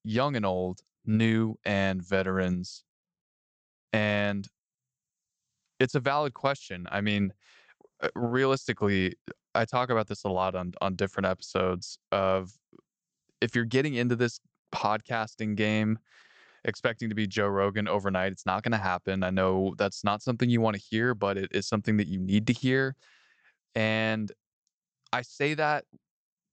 young and old, new and veterans. And it's a valid question. I mean, realistically, I talk about this a lot on on different episodes of if you're getting into this podcasting game, expecting to be Joe Rogan overnight, it's not gonna happen. I know that's not something you want to hear, but it is something that you need to hear. and I say that